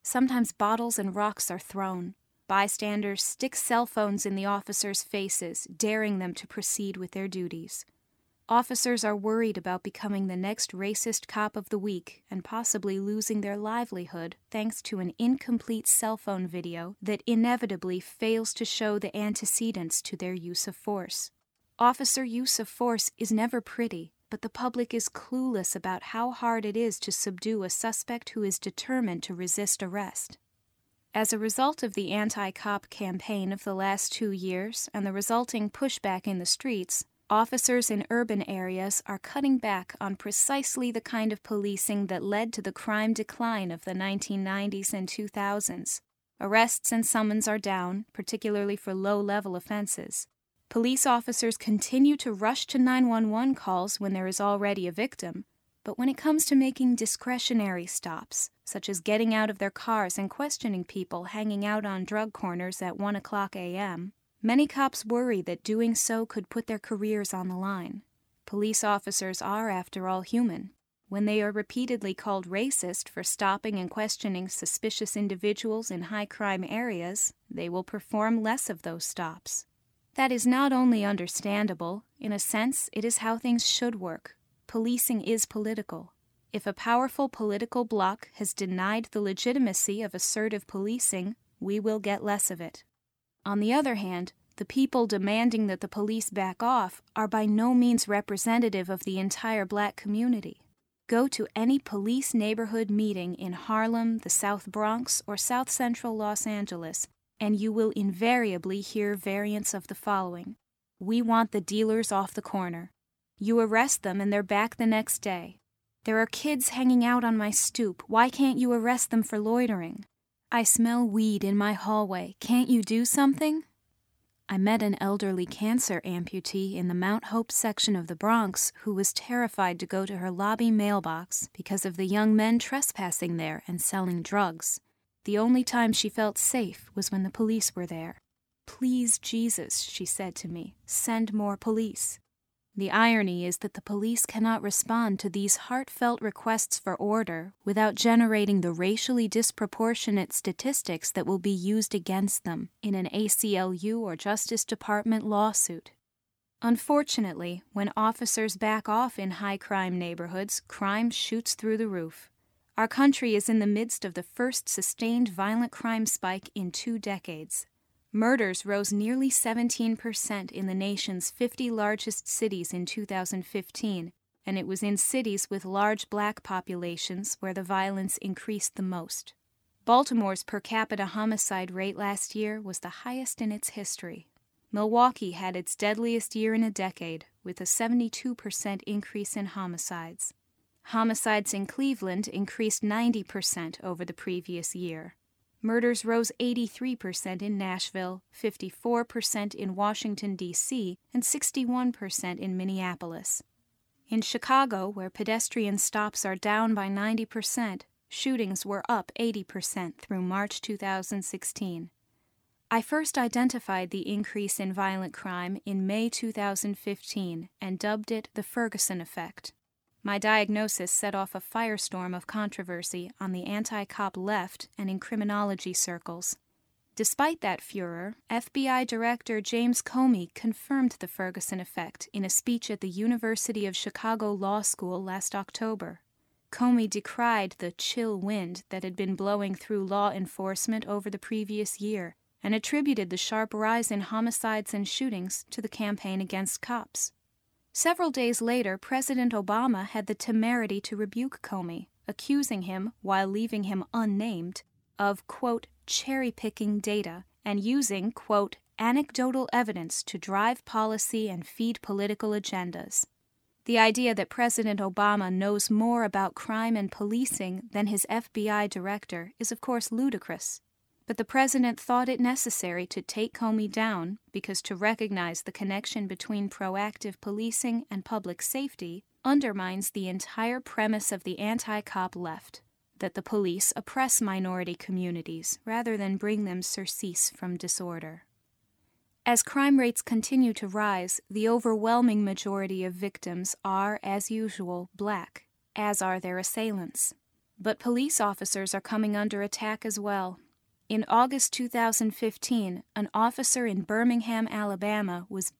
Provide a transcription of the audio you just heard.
Sometimes bottles and rocks are thrown. Bystanders stick cell phones in the officers' faces, daring them to proceed with their duties. Officers are worried about becoming the next racist cop of the week and possibly losing their livelihood thanks to an incomplete cell phone video that inevitably fails to show the antecedents to their use of force. Officer use of force is never pretty, but the public is clueless about how hard it is to subdue a suspect who is determined to resist arrest. As a result of the anti cop campaign of the last two years and the resulting pushback in the streets, Officers in urban areas are cutting back on precisely the kind of policing that led to the crime decline of the 1990s and 2000s. Arrests and summons are down, particularly for low level offenses. Police officers continue to rush to 911 calls when there is already a victim. But when it comes to making discretionary stops, such as getting out of their cars and questioning people hanging out on drug corners at 1 o'clock a.m., Many cops worry that doing so could put their careers on the line. Police officers are, after all, human. When they are repeatedly called racist for stopping and questioning suspicious individuals in high crime areas, they will perform less of those stops. That is not only understandable, in a sense, it is how things should work. Policing is political. If a powerful political bloc has denied the legitimacy of assertive policing, we will get less of it. On the other hand, the people demanding that the police back off are by no means representative of the entire black community. Go to any police neighborhood meeting in Harlem, the South Bronx, or South Central Los Angeles and you will invariably hear variants of the following: We want the dealers off the corner. You arrest them and they're back the next day. There are kids hanging out on my stoop. Why can't you arrest them for loitering? I smell weed in my hallway. Can't you do something? I met an elderly cancer amputee in the Mount Hope section of the Bronx who was terrified to go to her lobby mailbox because of the young men trespassing there and selling drugs. The only time she felt safe was when the police were there. Please, Jesus, she said to me, send more police. The irony is that the police cannot respond to these heartfelt requests for order without generating the racially disproportionate statistics that will be used against them in an ACLU or Justice Department lawsuit. Unfortunately, when officers back off in high crime neighborhoods, crime shoots through the roof. Our country is in the midst of the first sustained violent crime spike in two decades. Murders rose nearly 17% in the nation's 50 largest cities in 2015, and it was in cities with large black populations where the violence increased the most. Baltimore's per capita homicide rate last year was the highest in its history. Milwaukee had its deadliest year in a decade, with a 72% increase in homicides. Homicides in Cleveland increased 90% over the previous year. Murders rose 83% in Nashville, 54% in Washington, D.C., and 61% in Minneapolis. In Chicago, where pedestrian stops are down by 90%, shootings were up 80% through March 2016. I first identified the increase in violent crime in May 2015 and dubbed it the Ferguson Effect. My diagnosis set off a firestorm of controversy on the anti cop left and in criminology circles. Despite that furor, FBI Director James Comey confirmed the Ferguson effect in a speech at the University of Chicago Law School last October. Comey decried the chill wind that had been blowing through law enforcement over the previous year and attributed the sharp rise in homicides and shootings to the campaign against cops. Several days later, President Obama had the temerity to rebuke Comey, accusing him, while leaving him unnamed, of, quote, cherry picking data and using, quote, anecdotal evidence to drive policy and feed political agendas. The idea that President Obama knows more about crime and policing than his FBI director is, of course, ludicrous. But the president thought it necessary to take Comey down because to recognize the connection between proactive policing and public safety undermines the entire premise of the anti cop left that the police oppress minority communities rather than bring them surcease from disorder. As crime rates continue to rise, the overwhelming majority of victims are, as usual, black, as are their assailants. But police officers are coming under attack as well. In August 2015, an officer in Birmingham, Alabama, was